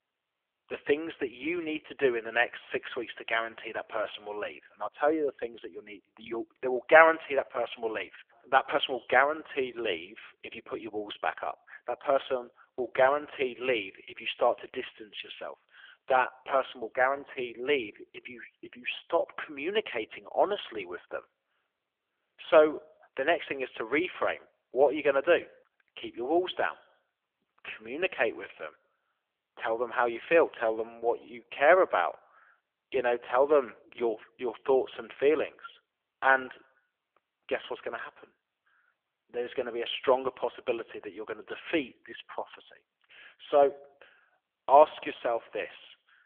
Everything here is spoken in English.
the things that you need to do in the next six weeks to guarantee that person will leave and i'll tell you the things that you'll need you'll, that will guarantee that person will leave that person will guaranteed leave if you put your walls back up that person will guarantee leave if you start to distance yourself That person will guarantee leave if you if you stop communicating honestly with them. So the next thing is to reframe what are you gonna do? Keep your walls down, communicate with them, tell them how you feel, tell them what you care about, you know, tell them your your thoughts and feelings. And guess what's gonna happen? There's gonna be a stronger possibility that you're gonna defeat this prophecy. So Ask yourself this: